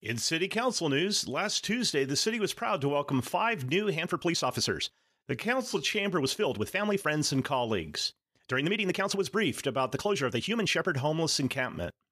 In City Council news, last Tuesday the city was proud to welcome five new Hanford police officers. The council chamber was filled with family, friends, and colleagues. During the meeting, the council was briefed about the closure of the Human Shepherd homeless encampment.